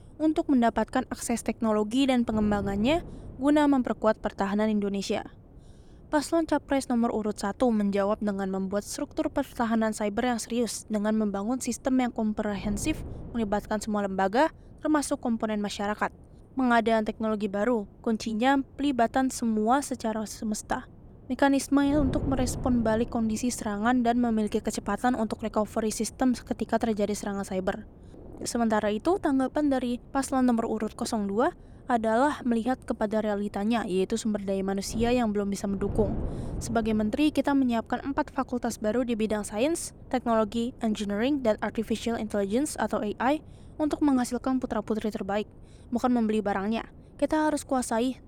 untuk mendapatkan akses teknologi dan pengembangannya guna memperkuat pertahanan Indonesia. Paslon Capres nomor urut 1 menjawab dengan membuat struktur pertahanan cyber yang serius dengan membangun sistem yang komprehensif melibatkan semua lembaga termasuk komponen masyarakat pengadaan teknologi baru, kuncinya pelibatan semua secara semesta. Mekanisme untuk merespon balik kondisi serangan dan memiliki kecepatan untuk recovery system ketika terjadi serangan cyber. Sementara itu, tanggapan dari paslon nomor urut 02 adalah melihat kepada realitanya, yaitu sumber daya manusia yang belum bisa mendukung. Sebagai menteri, kita menyiapkan empat fakultas baru di bidang sains, teknologi, engineering, dan artificial intelligence atau AI untuk menghasilkan putra-putri terbaik bukan membeli barangnya kita harus kuasai